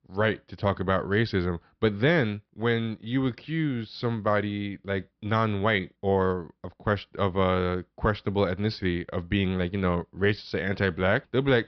right to talk about racism. But then, when you accuse somebody like non-white or of question of a questionable ethnicity of being like, you know, racist or anti-black, they'll be